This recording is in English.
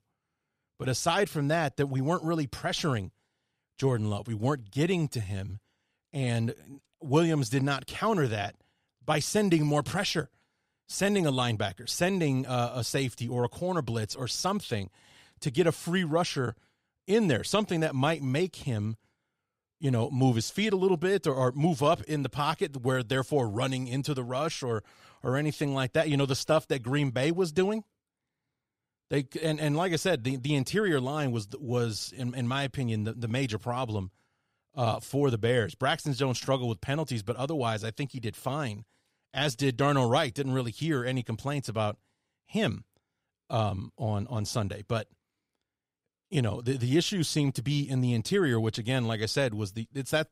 But aside from that, that we weren't really pressuring Jordan Love. We weren't getting to him, and Williams did not counter that by sending more pressure sending a linebacker sending a, a safety or a corner blitz or something to get a free rusher in there something that might make him you know move his feet a little bit or, or move up in the pocket where therefore running into the rush or or anything like that you know the stuff that green bay was doing they and, and like i said the, the interior line was was in, in my opinion the, the major problem uh, for the bears Braxton's don't struggle with penalties but otherwise i think he did fine as did Darnold, Wright didn't really hear any complaints about him um, on on Sunday, but you know the the issue seemed to be in the interior, which again, like I said, was the it's that